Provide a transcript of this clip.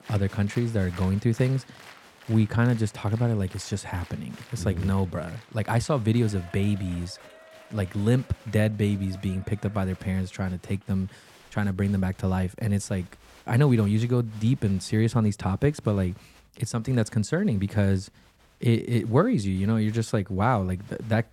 other countries that are going through things. We kind of just talk about it like it's just happening. It's mm-hmm. like no, bruh. Like I saw videos of babies, like limp dead babies being picked up by their parents, trying to take them, trying to bring them back to life, and it's like. I know we don't usually go deep and serious on these topics but like it's something that's concerning because it, it worries you you know you're just like wow like th- that